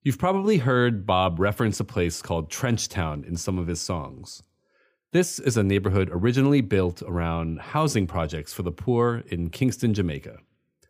You've probably heard Bob reference a place called Trenchtown in some of his songs. This is a neighborhood originally built around housing projects for the poor in Kingston, Jamaica.